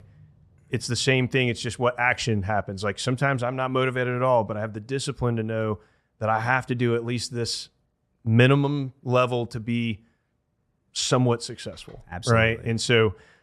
it's the same thing. It's just what action happens. Like, sometimes I'm not motivated at all, but I have the discipline to know that I have to do at least this minimum level to be. Somewhat successful. Absolutely. Right. And so, uh,